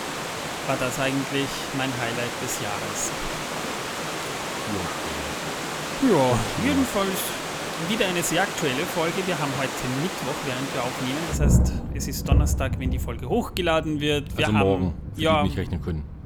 War das eigentlich mein Highlight des Jahres. Jo, ja, eh. Ja, jedenfalls macht. wieder eine sehr aktuelle Folge. Wir haben heute Mittwoch, während wir aufnehmen. Das heißt, es ist Donnerstag, wenn die Folge hochgeladen wird. Wir also haben, morgen, wenn ja, rechnen können.